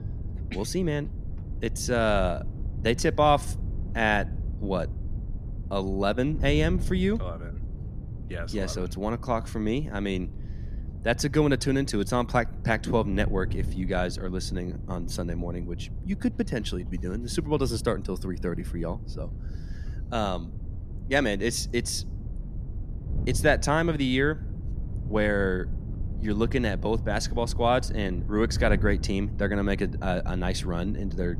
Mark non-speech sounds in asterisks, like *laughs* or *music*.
we'll *laughs* see man it's uh they tip off at what 11 a.m for you 11 yes yeah, it's yeah 11. so it's one o'clock for me i mean that's a good one to tune into it's on pac 12 network if you guys are listening on sunday morning which you could potentially be doing the super bowl doesn't start until 3.30 for y'all so um, yeah man it's it's it's that time of the year where you're looking at both basketball squads and ruik's got a great team they're going to make a, a, a nice run into their